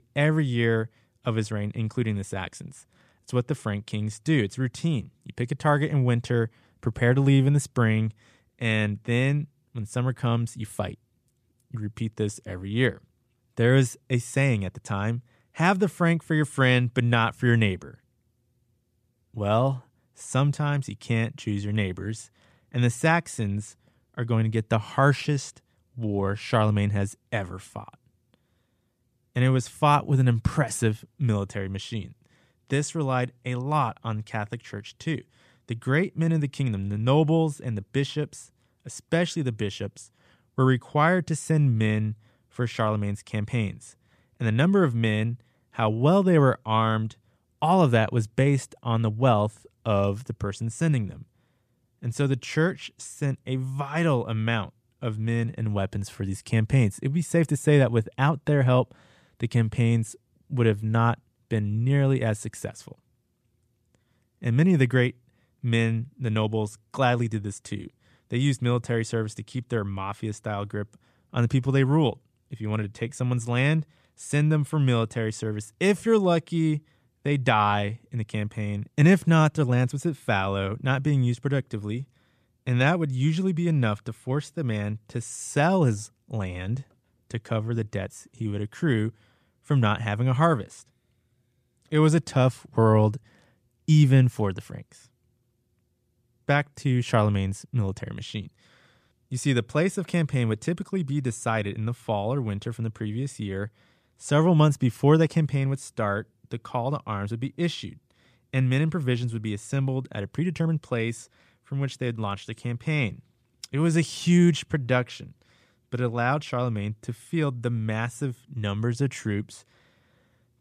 every year of his reign, including the Saxons. It's what the Frank kings do, it's routine. You pick a target in winter, prepare to leave in the spring, and then when summer comes you fight you repeat this every year there is a saying at the time have the frank for your friend but not for your neighbor well sometimes you can't choose your neighbors and the saxons are going to get the harshest war charlemagne has ever fought and it was fought with an impressive military machine this relied a lot on the catholic church too the great men of the kingdom the nobles and the bishops especially the bishops were required to send men for charlemagne's campaigns and the number of men how well they were armed all of that was based on the wealth of the person sending them and so the church sent a vital amount of men and weapons for these campaigns it would be safe to say that without their help the campaigns would have not been nearly as successful and many of the great Men, the nobles, gladly did this too. They used military service to keep their mafia style grip on the people they ruled. If you wanted to take someone's land, send them for military service. If you're lucky, they die in the campaign. And if not, their lands would sit fallow, not being used productively. And that would usually be enough to force the man to sell his land to cover the debts he would accrue from not having a harvest. It was a tough world, even for the Franks. Back to Charlemagne's military machine. You see, the place of campaign would typically be decided in the fall or winter from the previous year. Several months before the campaign would start, the call to arms would be issued, and men and provisions would be assembled at a predetermined place from which they had launched the campaign. It was a huge production, but it allowed Charlemagne to field the massive numbers of troops